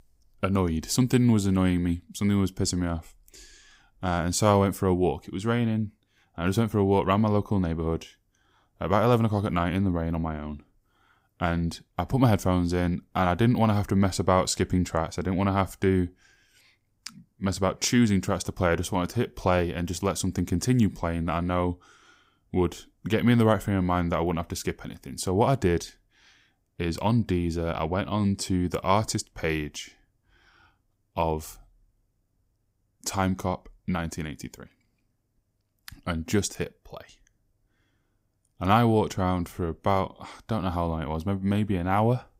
annoyed. something was annoying me. something was pissing me off. Uh, and so i went for a walk. it was raining. And i just went for a walk around my local neighbourhood about 11 o'clock at night in the rain on my own. and i put my headphones in and i didn't want to have to mess about skipping tracks. i didn't want to have to mess about choosing tracks to play. i just wanted to hit play and just let something continue playing that i know would get me in the right frame of mind that i wouldn't have to skip anything. so what i did is on deezer i went on to the artist page. Of Time Cop 1983 and just hit play. And I walked around for about, I don't know how long it was, maybe an hour.